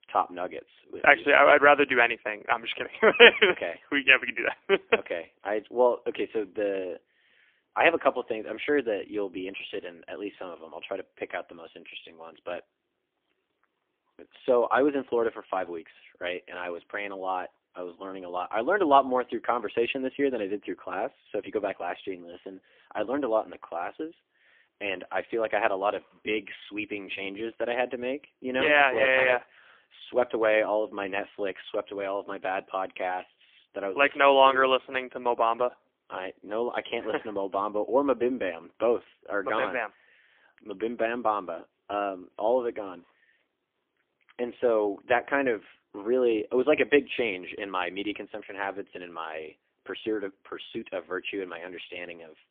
top nuggets with. Actually, you. I, I'd rather do anything. I'm just kidding. okay. we yeah, we can do that. okay. I well okay. So the I have a couple of things. I'm sure that you'll be interested in at least some of them. I'll try to pick out the most interesting ones, but. So I was in Florida for five weeks, right? And I was praying a lot. I was learning a lot. I learned a lot more through conversation this year than I did through class. So if you go back last year and listen, I learned a lot in the classes. and I feel like I had a lot of big sweeping changes that I had to make, you know yeah, That's where yeah, I kind yeah. of swept away all of my Netflix, swept away all of my bad podcasts that I was like listening no longer to. listening to Mobamba. I no I can't listen to Mobamba or Mabim bam. Both are Mabim gone bam. Mobim Bam, Bamba. Um, all of it gone and so that kind of really it was like a big change in my media consumption habits and in my pursuit of virtue and my understanding of